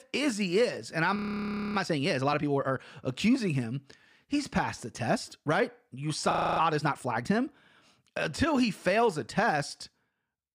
Izzy is, and I'm not saying he is, a lot of people are, are accusing him. He's passed the test, right? USADA has not flagged him until he fails a test